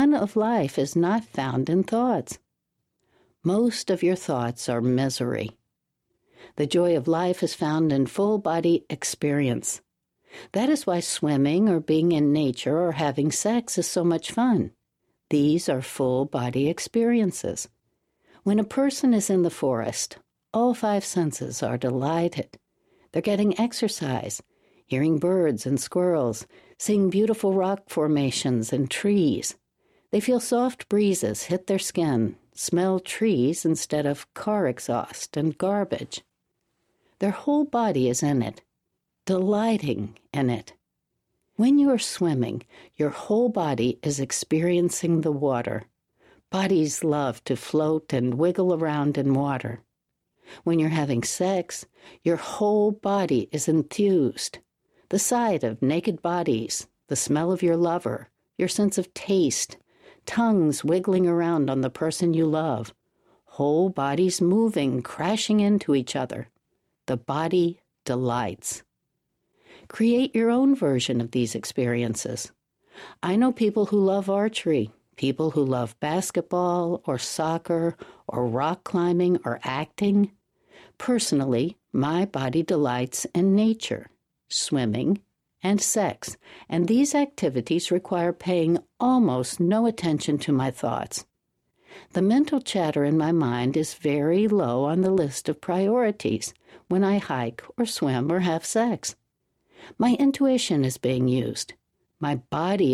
of life is not found in thoughts. Most of your thoughts are misery. The joy of life is found in full body experience. That is why swimming or being in nature or having sex is so much fun. These are full body experiences. When a person is in the forest, all five senses are delighted. They're getting exercise, hearing birds and squirrels, seeing beautiful rock formations and trees. They feel soft breezes hit their skin, smell trees instead of car exhaust and garbage. Their whole body is in it. Delighting in it. When you are swimming, your whole body is experiencing the water. Bodies love to float and wiggle around in water. When you're having sex, your whole body is enthused. The sight of naked bodies, the smell of your lover, your sense of taste, tongues wiggling around on the person you love, whole bodies moving, crashing into each other. The body delights. Create your own version of these experiences. I know people who love archery, people who love basketball or soccer or rock climbing or acting. Personally, my body delights in nature, swimming, and sex, and these activities require paying almost no attention to my thoughts. The mental chatter in my mind is very low on the list of priorities when I hike or swim or have sex. My intuition is being used. My body